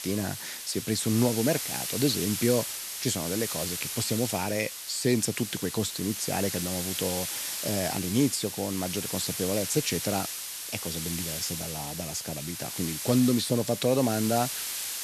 si è preso un nuovo mercato, ad esempio, ci sono delle cose che possiamo fare senza tutti quei costi iniziali che abbiamo avuto eh, all'inizio con maggiore consapevolezza, eccetera. È cosa ben diversa dalla, dalla scalabilità. Quindi quando mi sono fatto la domanda...